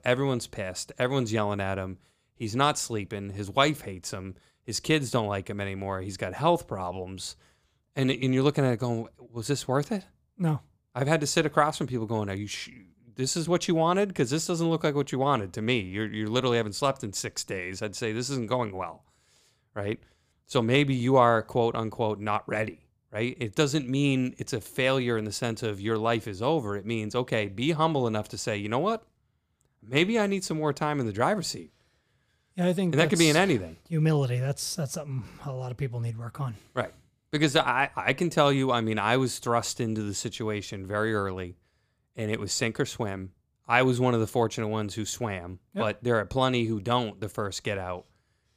everyone's pissed everyone's yelling at him he's not sleeping his wife hates him his kids don't like him anymore he's got health problems and, and you're looking at it going was this worth it no i've had to sit across from people going are you sh- this is what you wanted? Because this doesn't look like what you wanted to me. You're you literally haven't slept in six days. I'd say this isn't going well. Right. So maybe you are quote unquote not ready. Right. It doesn't mean it's a failure in the sense of your life is over. It means, okay, be humble enough to say, you know what? Maybe I need some more time in the driver's seat. Yeah, I think and that could be in anything. Humility. That's that's something a lot of people need work on. Right. Because I I can tell you, I mean, I was thrust into the situation very early. And it was sink or swim. I was one of the fortunate ones who swam, yep. but there are plenty who don't. The first get out,